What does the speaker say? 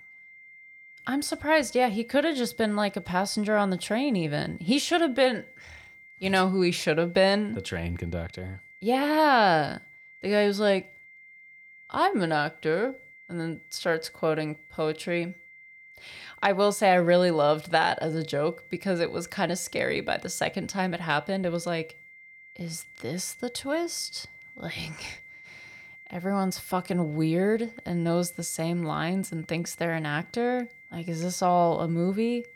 I'm surprised. Yeah, he could have just been like a passenger on the train, even. He should have been, you know, who he should have been the train conductor. Yeah. The guy was like, I'm an actor. And then starts quoting poetry. I will say, I really loved that as a joke because it was kind of scary by the second time it happened. It was like, is this the twist? Like, everyone's fucking weird and knows the same lines and thinks they're an actor. Like, is this all a movie?